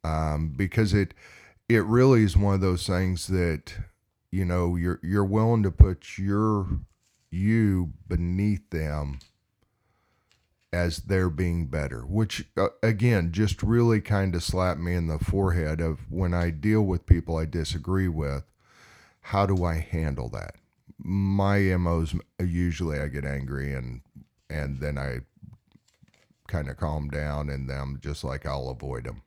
because it it really is one of those things that you know, you're you're willing to put your you beneath them as they're being better, which uh, again just really kind of slapped me in the forehead. Of when I deal with people I disagree with, how do I handle that? My mo's usually I get angry and and then I kind of calm down and then I'm just like I'll avoid them.